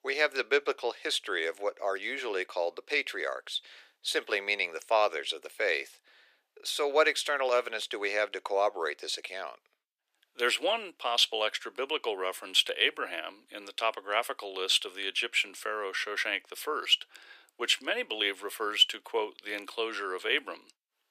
We have the biblical history of what are usually called the patriarchs, simply meaning the fathers of the faith. So, what external evidence do we have to corroborate this account? There's one possible extra biblical reference to Abraham in the topographical list of the Egyptian pharaoh Shoshank I, which many believe refers to quote, the enclosure of Abram